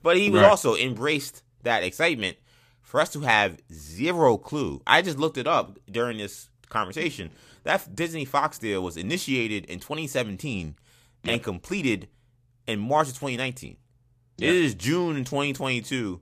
but he was right. also embraced. That excitement for us to have zero clue. I just looked it up during this conversation. That Disney Fox deal was initiated in 2017 and yeah. completed in March of 2019. Yeah. It is June